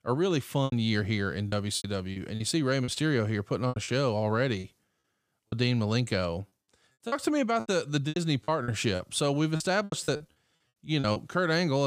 A really fun year here in WCW. And you see Ray Mysterio here putting on a show already with Dean Malenko. Talk to me about the the Disney partnership. So we've established that, you know, Kurt angle